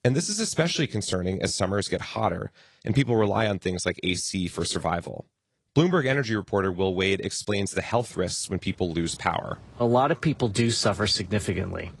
And this is especially concerning as summers get hotter and people rely on things like AC for survival. Bloomberg Energy reporter Will Wade explains the health risks when people lose power. A lot of people do suffer significantly.